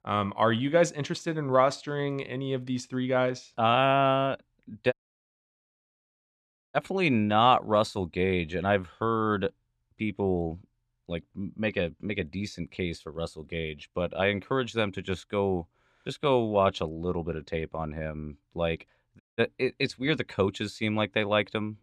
um, are you guys interested in rostering any of these three guys uh, definitely not russell gage and i've heard people like make a, make a decent case for russell gage but i encourage them to just go just go watch a little bit of tape on him like that it, it's weird the coaches seem like they liked him